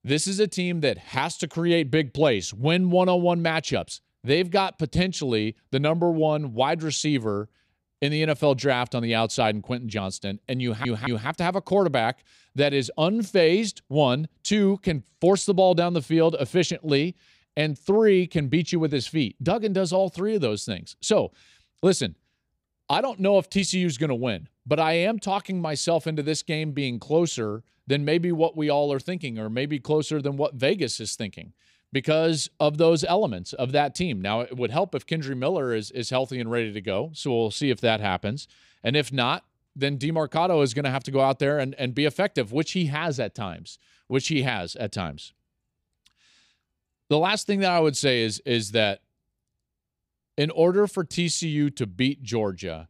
This is a team that has to create big plays, win one on one matchups. They've got potentially the number one wide receiver in the NFL draft on the outside in Quentin Johnston. And you have to have a quarterback that is unfazed one, two, can force the ball down the field efficiently, and three, can beat you with his feet. Duggan does all three of those things. So listen. I don't know if TCU is going to win, but I am talking myself into this game being closer than maybe what we all are thinking, or maybe closer than what Vegas is thinking because of those elements of that team. Now, it would help if Kendry Miller is, is healthy and ready to go. So we'll see if that happens. And if not, then Demarcado is going to have to go out there and, and be effective, which he has at times, which he has at times. The last thing that I would say is, is that in order for tcu to beat georgia